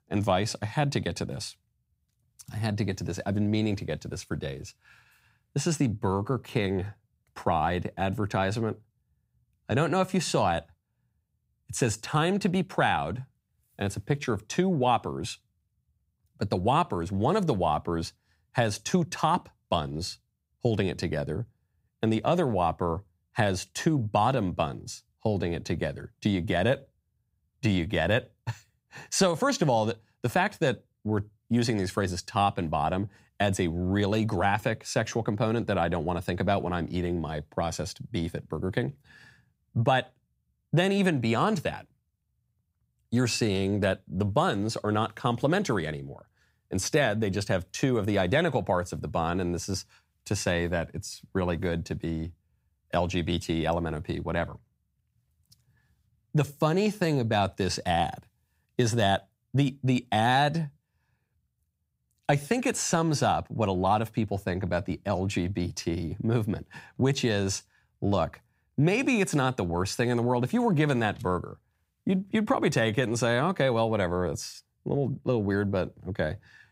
and vice i had to get to this i had to get to this i've been meaning to get to this for days this is the burger king Pride advertisement. I don't know if you saw it. It says, Time to be proud, and it's a picture of two whoppers. But the whoppers, one of the whoppers has two top buns holding it together, and the other whopper has two bottom buns holding it together. Do you get it? Do you get it? so, first of all, the, the fact that we're using these phrases top and bottom adds a really graphic sexual component that I don't want to think about when I'm eating my processed beef at Burger King but then even beyond that you're seeing that the buns are not complementary anymore instead they just have two of the identical parts of the bun and this is to say that it's really good to be LGBT elementOP whatever the funny thing about this ad is that the the ad, I think it sums up what a lot of people think about the LGBT movement, which is, look, maybe it's not the worst thing in the world. If you were given that burger, you'd, you'd probably take it and say, okay, well, whatever. It's a little, little weird, but okay.